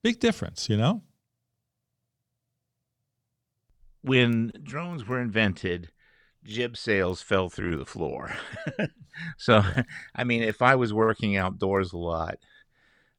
big difference you know when drones were invented, jib sails fell through the floor. so, I mean, if I was working outdoors a lot